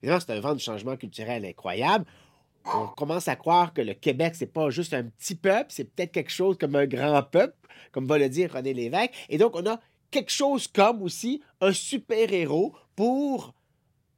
c'est un vent de changement culturel incroyable. On commence à croire que le Québec, c'est pas juste un petit peuple, c'est peut-être quelque chose comme un grand peuple, comme va le dire René Lévesque. Et donc, on a quelque chose comme aussi un super héros pour